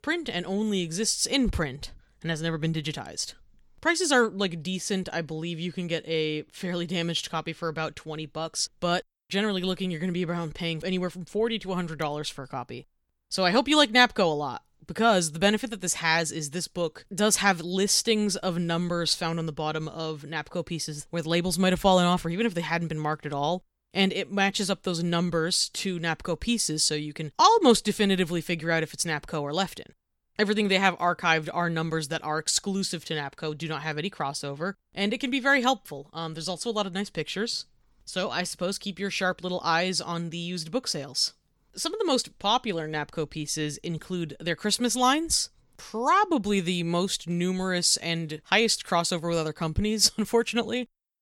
print and only exists in print. And has never been digitized prices are like decent i believe you can get a fairly damaged copy for about 20 bucks but generally looking you're going to be around paying anywhere from 40 to 100 dollars for a copy so i hope you like napco a lot because the benefit that this has is this book does have listings of numbers found on the bottom of napco pieces where the labels might have fallen off or even if they hadn't been marked at all and it matches up those numbers to napco pieces so you can almost definitively figure out if it's napco or left Everything they have archived are numbers that are exclusive to Napco, do not have any crossover, and it can be very helpful. Um, there's also a lot of nice pictures. So I suppose keep your sharp little eyes on the used book sales. Some of the most popular Napco pieces include their Christmas lines. Probably the most numerous and highest crossover with other companies, unfortunately.